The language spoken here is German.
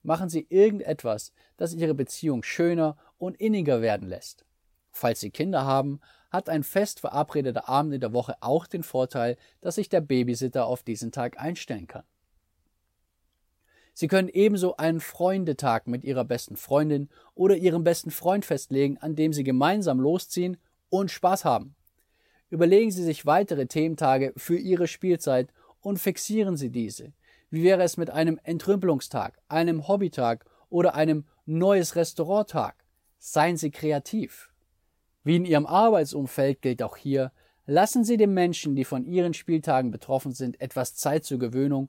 machen Sie irgendetwas, das Ihre Beziehung schöner und inniger werden lässt. Falls Sie Kinder haben, hat ein fest verabredeter Abend in der Woche auch den Vorteil, dass sich der Babysitter auf diesen Tag einstellen kann. Sie können ebenso einen Freundetag mit Ihrer besten Freundin oder Ihrem besten Freund festlegen, an dem Sie gemeinsam losziehen und Spaß haben. Überlegen Sie sich weitere Thementage für Ihre Spielzeit und fixieren Sie diese. Wie wäre es mit einem Entrümpelungstag, einem Hobbytag oder einem neues Restauranttag? Seien Sie kreativ. Wie in Ihrem Arbeitsumfeld gilt auch hier, lassen Sie den Menschen, die von Ihren Spieltagen betroffen sind, etwas Zeit zur Gewöhnung